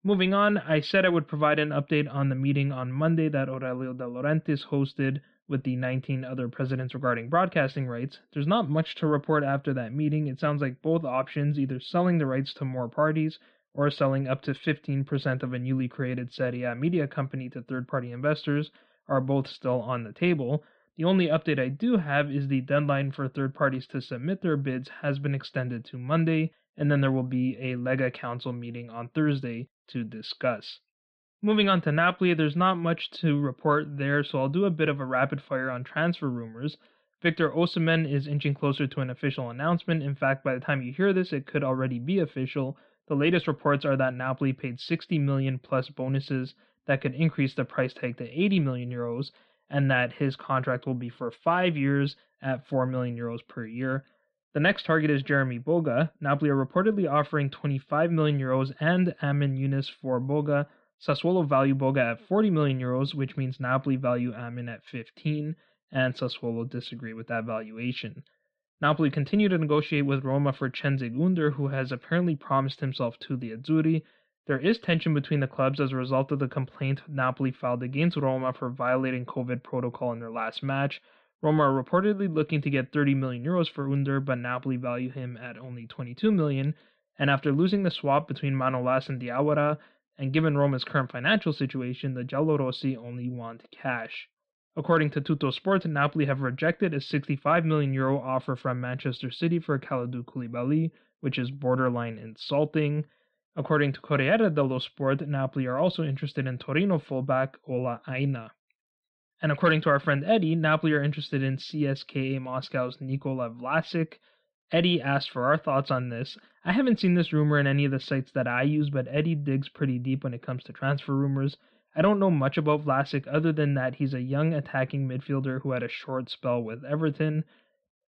Moving on, I said I would provide an update on the meeting on Monday that Aurelio De Laurentiis hosted with the 19 other presidents regarding broadcasting rights. There's not much to report after that meeting. It sounds like both options, either selling the rights to more parties or selling up to 15% of a newly created Serie A Media company to third-party investors, are both still on the table. The only update I do have is the deadline for third parties to submit their bids has been extended to Monday, and then there will be a Lega Council meeting on Thursday to discuss. Moving on to Napoli, there's not much to report there, so I'll do a bit of a rapid fire on transfer rumors. Victor Osimhen is inching closer to an official announcement. In fact, by the time you hear this, it could already be official. The latest reports are that Napoli paid 60 million plus bonuses that could increase the price tag to 80 million euros. And that his contract will be for 5 years at 4 million euros per year. The next target is Jeremy Boga. Napoli are reportedly offering 25 million euros and Amin Yunus for Boga. Sassuolo value Boga at 40 million euros, which means Napoli value Amin at 15, and Sassuolo disagree with that valuation. Napoli continue to negotiate with Roma for Chenzi Under, who has apparently promised himself to the Azzurri. There is tension between the clubs as a result of the complaint Napoli filed against Roma for violating COVID protocol in their last match. Roma are reportedly looking to get 30 million euros for Under, but Napoli value him at only 22 million. And after losing the swap between Manolas and Diawara, and given Roma's current financial situation, the Giallorossi only want cash, according to Tuttosport. Napoli have rejected a 65 million euro offer from Manchester City for Kalidou Koulibaly, which is borderline insulting. According to Corriere dello Sport, Napoli are also interested in Torino fullback Ola Aina. And according to our friend Eddie, Napoli are interested in CSKA Moscow's Nikola Vlasic. Eddie asked for our thoughts on this. I haven't seen this rumor in any of the sites that I use, but Eddie digs pretty deep when it comes to transfer rumors. I don't know much about Vlasic other than that he's a young attacking midfielder who had a short spell with Everton.